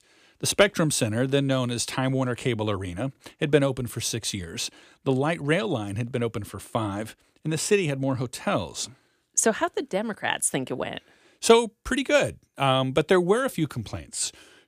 The Spectrum Center, then known as Time Warner Cable Arena, had been open for six years. The light rail line had been open for five, and the city had more hotels. So, how the Democrats think it went? So, pretty good. Um, but there were a few complaints.